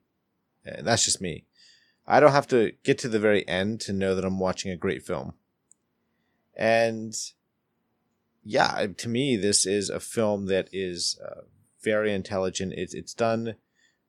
And That's just me. I don't have to get to the very end to know that I'm watching a great film. And yeah, to me, this is a film that is uh, very intelligent. It, it's done